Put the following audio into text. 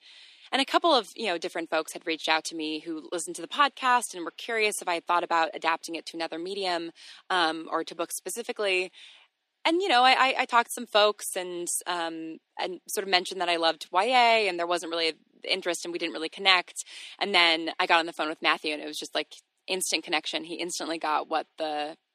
and a couple of you know different folks had reached out to me who listened to the podcast and were curious if I had thought about adapting it to another medium um, or to books specifically and you know i, I, I talked to some folks and um, and sort of mentioned that I loved y a and there wasn't really an interest and we didn't really connect and then I got on the phone with Matthew and it was just like instant connection he instantly got what the